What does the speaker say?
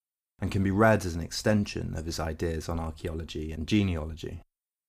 and can be read as an extension of his ideas on archaeology and genealogy.